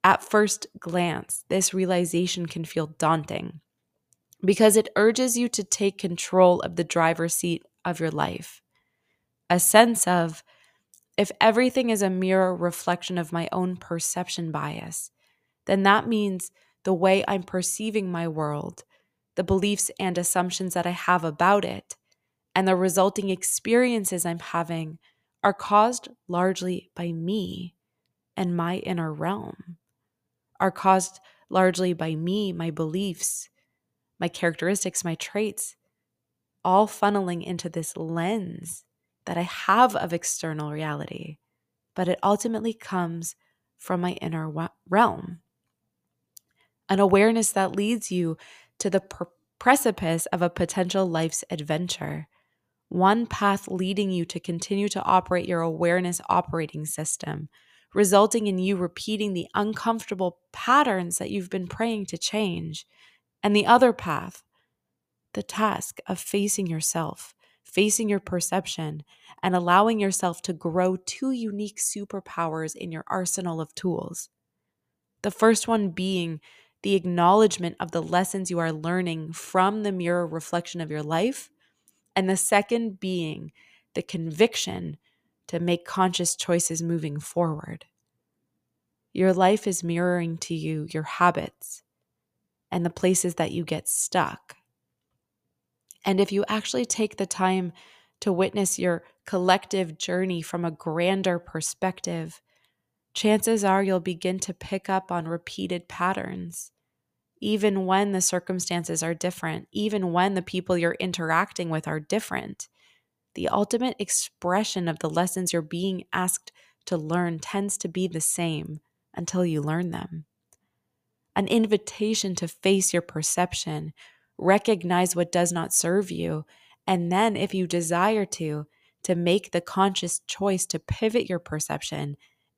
At first glance, this realization can feel daunting because it urges you to take control of the driver's seat of your life, a sense of if everything is a mirror reflection of my own perception bias, then that means the way I'm perceiving my world, the beliefs and assumptions that I have about it, and the resulting experiences I'm having are caused largely by me and my inner realm, are caused largely by me, my beliefs, my characteristics, my traits, all funneling into this lens. That I have of external reality, but it ultimately comes from my inner realm. An awareness that leads you to the pre- precipice of a potential life's adventure. One path leading you to continue to operate your awareness operating system, resulting in you repeating the uncomfortable patterns that you've been praying to change. And the other path, the task of facing yourself. Facing your perception and allowing yourself to grow two unique superpowers in your arsenal of tools. The first one being the acknowledgement of the lessons you are learning from the mirror reflection of your life, and the second being the conviction to make conscious choices moving forward. Your life is mirroring to you your habits and the places that you get stuck. And if you actually take the time to witness your collective journey from a grander perspective, chances are you'll begin to pick up on repeated patterns. Even when the circumstances are different, even when the people you're interacting with are different, the ultimate expression of the lessons you're being asked to learn tends to be the same until you learn them. An invitation to face your perception recognize what does not serve you and then if you desire to to make the conscious choice to pivot your perception